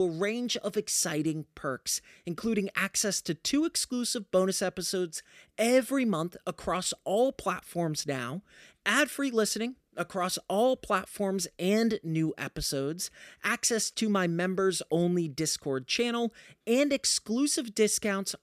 a range of exciting perks, including access to two exclusive bonus episodes every month across all platforms now, ad free listening across all platforms and new episodes, access to my members only Discord channel, and exclusive discounts